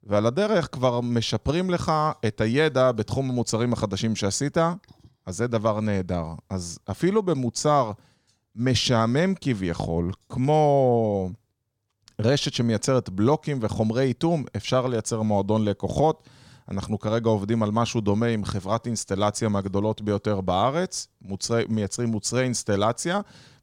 ועל הדרך כבר משפרים לך את הידע בתחום המוצרים החדשים שעשית, אז זה דבר נהדר. אז אפילו במוצר משעמם כביכול, כמו רשת שמייצרת בלוקים וחומרי איתום, אפשר לייצר מועדון לקוחות. אנחנו כרגע עובדים על משהו דומה עם חברת אינסטלציה מהגדולות ביותר בארץ, מוצרי, מייצרים מוצרי אינסטלציה,